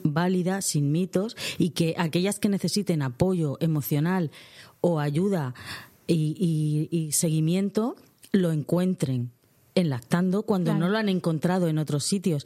válida, sin mitos, y que aquellas que necesiten apoyo emocional o ayuda y, y, y seguimiento lo encuentren en lactando cuando claro. no lo han encontrado en otros sitios.